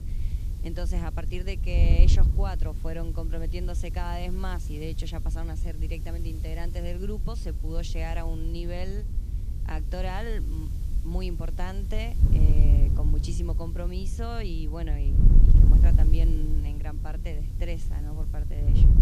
Entonces, a partir de que ellos cuatro fueron comprometiéndose cada vez más y, de hecho, ya pasaron a ser directamente integrantes del grupo, se pudo llegar a un nivel actoral muy importante, eh, con muchísimo compromiso y, bueno, y, y que muestra también en gran parte destreza, ¿no? Por parte de ellos.